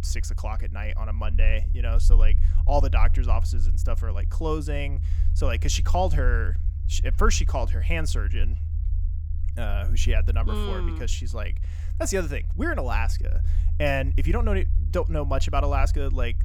six o'clock at night on a Monday. You know, so like all the doctors' offices and stuff are like closing. So like, cause she called her. She, at first, she called her hand surgeon, uh, who she had the number mm. for, because she's like, that's the other thing. We're in Alaska, and if you don't know, don't know much about Alaska, like